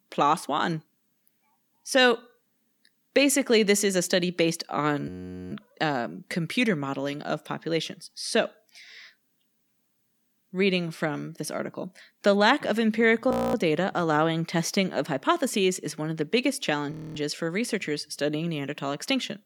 plos one so basically this is a study based on um, computer modeling of populations so Reading from this article, the lack of empirical data allowing testing of hypotheses is one of the biggest challenges for researchers studying Neanderthal extinction.